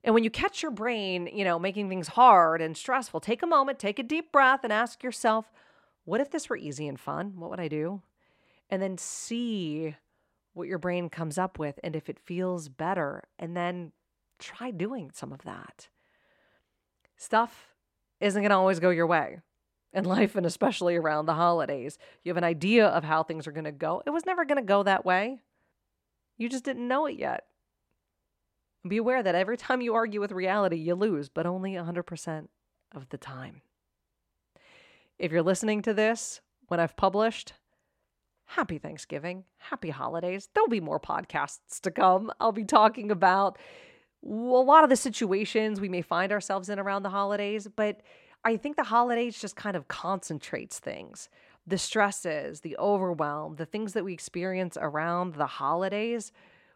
And when you catch your brain, you know, making things hard and stressful, take a moment, take a deep breath and ask yourself, what if this were easy and fun? What would I do? And then see what your brain comes up with and if it feels better. And then Try doing some of that. Stuff isn't going to always go your way in life, and especially around the holidays. You have an idea of how things are going to go. It was never going to go that way, you just didn't know it yet. Be aware that every time you argue with reality, you lose, but only 100% of the time. If you're listening to this when I've published, happy Thanksgiving, happy holidays. There'll be more podcasts to come. I'll be talking about a lot of the situations we may find ourselves in around the holidays but i think the holidays just kind of concentrates things the stresses the overwhelm the things that we experience around the holidays